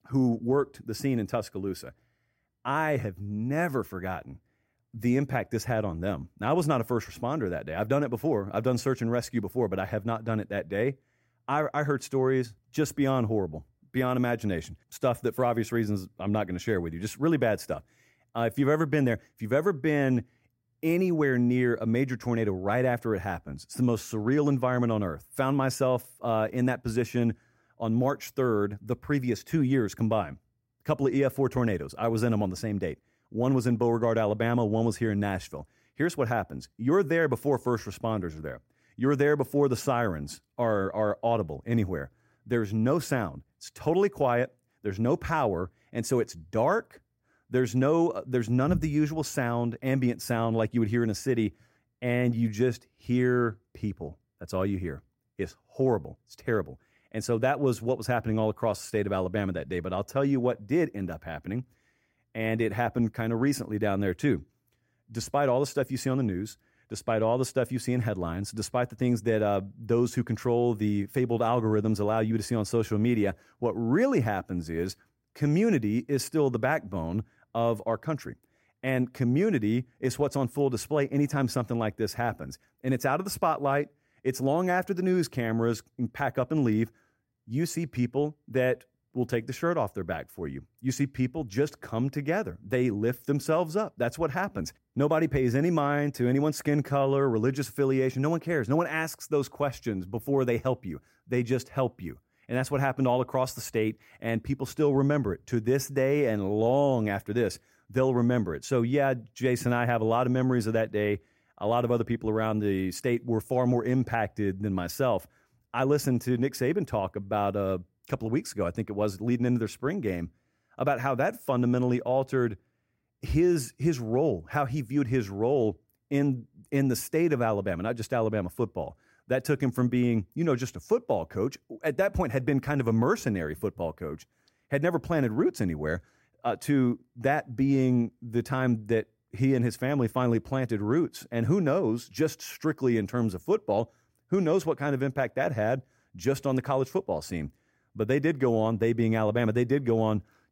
who worked the scene in Tuscaloosa. I have never forgotten the impact this had on them. Now, I was not a first responder that day. I've done it before. I've done search and rescue before, but I have not done it that day. I, I heard stories just beyond horrible, beyond imagination. Stuff that, for obvious reasons, I'm not going to share with you. Just really bad stuff. Uh, if you've ever been there, if you've ever been. Anywhere near a major tornado, right after it happens, it's the most surreal environment on earth. Found myself uh, in that position on March 3rd, the previous two years combined. A couple of EF4 tornadoes, I was in them on the same date. One was in Beauregard, Alabama, one was here in Nashville. Here's what happens you're there before first responders are there, you're there before the sirens are, are audible anywhere. There's no sound, it's totally quiet, there's no power, and so it's dark. There's, no, there's none of the usual sound, ambient sound like you would hear in a city, and you just hear people. That's all you hear. It's horrible. It's terrible. And so that was what was happening all across the state of Alabama that day. But I'll tell you what did end up happening, and it happened kind of recently down there too. Despite all the stuff you see on the news, despite all the stuff you see in headlines, despite the things that uh, those who control the fabled algorithms allow you to see on social media, what really happens is community is still the backbone. Of our country. And community is what's on full display anytime something like this happens. And it's out of the spotlight. It's long after the news cameras pack up and leave. You see people that will take the shirt off their back for you. You see people just come together. They lift themselves up. That's what happens. Nobody pays any mind to anyone's skin color, religious affiliation. No one cares. No one asks those questions before they help you. They just help you. And that's what happened all across the state. And people still remember it to this day and long after this. They'll remember it. So, yeah, Jason, I have a lot of memories of that day. A lot of other people around the state were far more impacted than myself. I listened to Nick Saban talk about a couple of weeks ago, I think it was, leading into their spring game, about how that fundamentally altered his, his role, how he viewed his role in, in the state of Alabama, not just Alabama football. That took him from being, you know, just a football coach, at that point had been kind of a mercenary football coach, had never planted roots anywhere, uh, to that being the time that he and his family finally planted roots. And who knows, just strictly in terms of football, who knows what kind of impact that had just on the college football scene. But they did go on, they being Alabama, they did go on